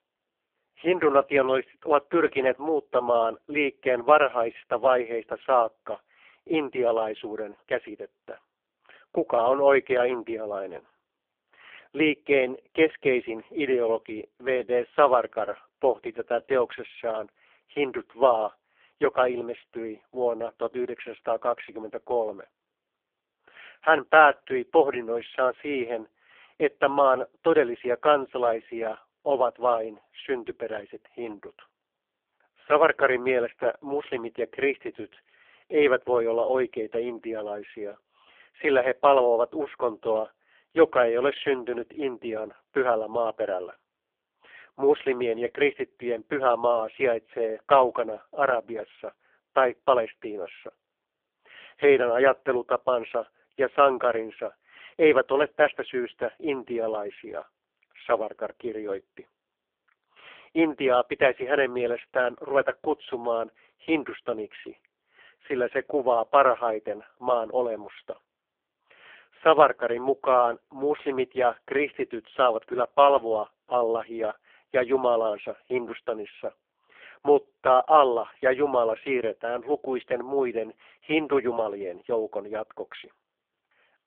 Hindunationalistit ovat pyrkineet muuttamaan liikkeen varhaisista vaiheista saakka intialaisuuden käsitettä. Kuka on oikea intialainen? Liikkeen keskeisin ideologi V.D. Savarkar pohti tätä teoksessaan Hindut Vaa, joka ilmestyi vuonna 1923. Hän päättyi pohdinnoissaan siihen, että maan todellisia kansalaisia ovat vain syntyperäiset hindut. Savarkarin mielestä muslimit ja kristityt eivät voi olla oikeita intialaisia, sillä he palvovat uskontoa, joka ei ole syntynyt Intian pyhällä maaperällä. Muslimien ja kristittyjen pyhä maa sijaitsee kaukana Arabiassa tai Palestiinassa. Heidän ajattelutapansa ja sankarinsa eivät ole tästä syystä intialaisia. Savarkar kirjoitti. Intiaa pitäisi hänen mielestään ruveta kutsumaan hindustaniksi, sillä se kuvaa parhaiten maan olemusta. Savarkarin mukaan muslimit ja kristityt saavat kyllä palvoa Allahia ja Jumalaansa hindustanissa, mutta Allah ja Jumala siirretään lukuisten muiden hindujumalien joukon jatkoksi.